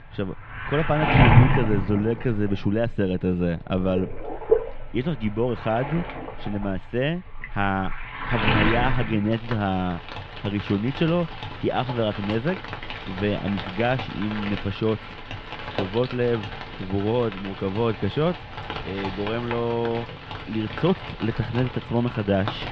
עכשיו, כל הפן הקיומי כזה זולג כזה בשולי הסרט הזה, אבל יש לך גיבור אחד שלמעשה ההבניה הגנטית הראשונית שלו היא אך ורק נזק, והמפגש עם נפשות טובות לב, שבורות, מורכבות, קשות, גורם לו... לרצות לתכנת את עצמו מחדש